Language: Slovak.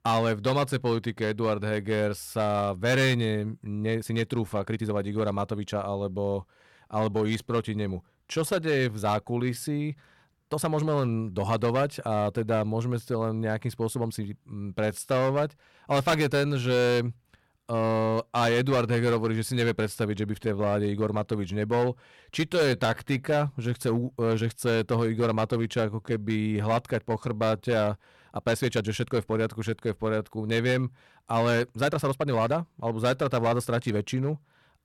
Ale v domácej politike Eduard Heger sa verejne si netrúfa kritizovať Igora Matoviča alebo, alebo ísť proti nemu. Čo sa deje v zákulisí, to sa môžeme len dohadovať a teda môžeme si len nejakým spôsobom si predstavovať. Ale fakt je ten, že a Eduard Heger hovorí, že si nevie predstaviť, že by v tej vláde Igor Matovič nebol. Či to je taktika, že chce, že chce toho Igora Matoviča ako keby hladkať po chrbáte a, a presviečať, že všetko je v poriadku, všetko je v poriadku, neviem. Ale zajtra sa rozpadne vláda, alebo zajtra tá vláda stratí väčšinu